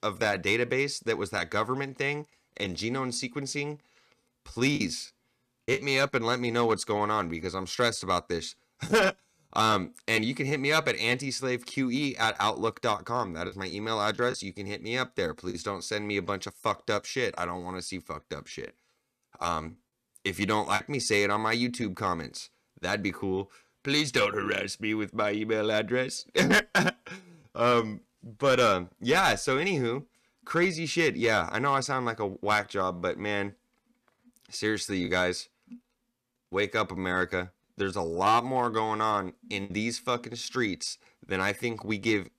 of that database that was that government thing and genome sequencing, please hit me up and let me know what's going on because I'm stressed about this. Um, and you can hit me up at antislaveqe at outlook.com. That is my email address. You can hit me up there. Please don't send me a bunch of fucked up shit. I don't want to see fucked up shit. Um, if you don't like me, say it on my YouTube comments. That'd be cool. Please don't harass me with my email address. um, but um, yeah, so anywho, crazy shit. Yeah, I know I sound like a whack job, but man, seriously, you guys, wake up America. There's a lot more going on in these fucking streets than I think we give